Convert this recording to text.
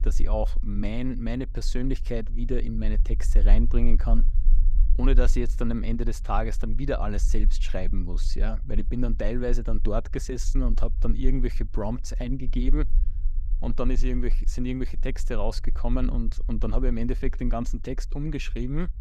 dass ich auch mein, meine Persönlichkeit wieder in meine Texte reinbringen kann, ohne dass ich jetzt dann am Ende des Tages dann wieder alles selbst schreiben muss, ja. Weil ich bin dann teilweise dann dort gesessen und habe dann irgendwelche Prompts eingegeben und dann ist irgendwelche, sind irgendwelche Texte rausgekommen und, und dann habe ich im Endeffekt den ganzen Text umgeschrieben,